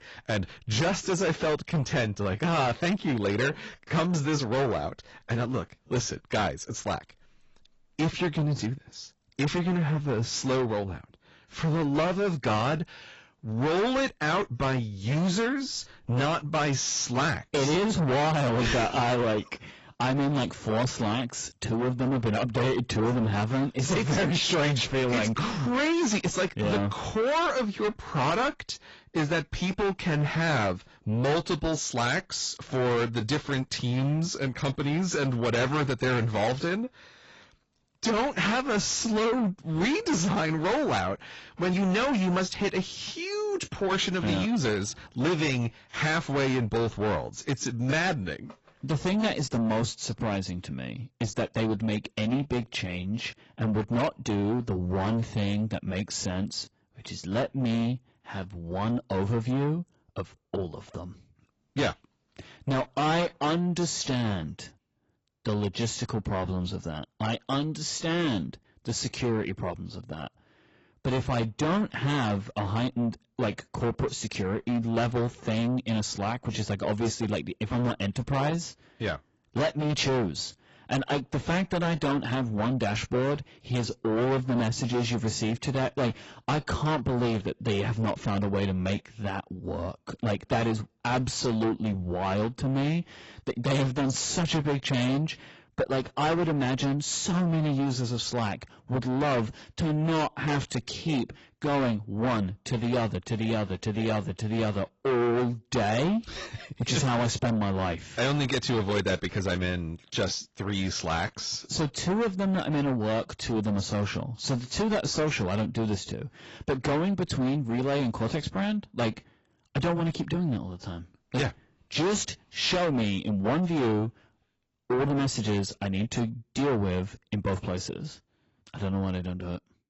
And just as I felt content, like, ah, thank you later, comes this rollout. And I, look, listen, guys, it's Slack. If you're going to do this, if you're going to have a slow rollout, for the love of God, roll it out by users, not by Slack. It is wild that I like. I'm in like four slacks. Two of them have been updated, two of them haven't. It's a it's, very strange feeling. It's crazy. It's like yeah. the core of your product is that people can have multiple slacks for the different teams and companies and whatever that they're involved in. Don't have a slow redesign rollout when you know you must hit a huge portion of the yeah. users living halfway in both worlds. It's maddening. The thing that is the most surprising to me is that they would make any big change and would not do the one thing that makes sense, which is let me have one overview of all of them. Yeah. Now, I understand the logistical problems of that, I understand the security problems of that but if i don't have a heightened like corporate security level thing in a slack which is like obviously like the, if i'm not enterprise yeah. let me choose and like the fact that i don't have one dashboard here's all of the messages you've received today like i can't believe that they have not found a way to make that work like that is absolutely wild to me they they have done such a big change but, like, I would imagine so many users of Slack would love to not have to keep going one to the other, to the other, to the other, to the other all day, which is how I spend my life. I only get to avoid that because I'm in just three Slacks. So, two of them that I'm in are work, two of them are social. So, the two that are social, I don't do this to. But going between Relay and Cortex brand, like, I don't want to keep doing that all the time. Like, yeah. Just show me in one view. All the messages I need to deal with in both places. I don't know why they don't do it.